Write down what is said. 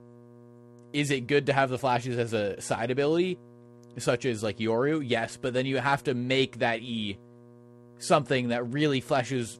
is it good to have the flashes as a side ability, such as like Yoru? Yes, but then you have to make that e something that really flashes